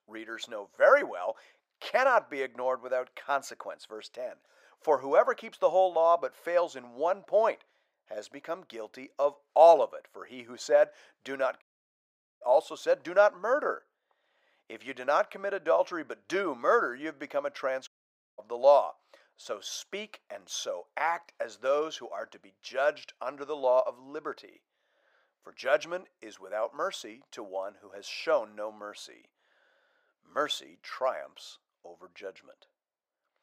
readers know very well, cannot be ignored without consequence. Verse 10 For whoever keeps the whole law but fails in one point has become guilty of all of it. For he who said, Do not commit also said, Do not murder. If you do not commit adultery but do murder, you have become a transgressor of the law. So speak and so act as those who are to be judged under the law of liberty. For judgment is without mercy to one who has shown no mercy. Mercy triumphs over judgment.